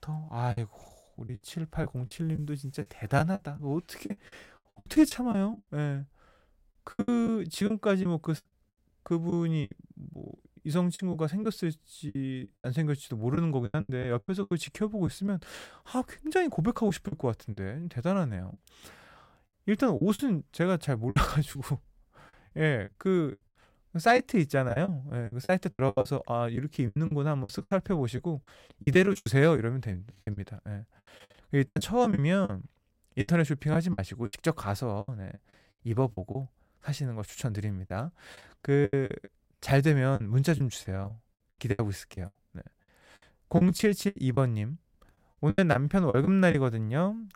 아이고. 우리 7807님도 진짜 대단하다. 어떻게, 어떻게 참아요? 예. 네. 그, 지금까지 뭐 그, 그 분이 뭐, 이성친구가 생겼을지, 안 생겼을지도 모르는 거긴 한데, 옆에서 그걸 지켜보고 있으면, 아, 굉장히 고백하고 싶을 것 같은데, 대단하네요. 일단 옷은 제가 잘 몰라가지고, 예, 네, 그, 사이트 있잖아요. 사이트 들어가서, 아, 이렇게 입는구나. 한번 쓱 살펴보시고, 이대로 주세요. 이러면 됩니다. 일단 처음이면 인터넷 쇼핑하지 마시고, 직접 가서, 입어보고 사시는 걸 추천드립니다. 그, 잘 되면 문자 좀 주세요. 기대하고 있을게요. 0772번님. 오늘 남편 월급날이거든요.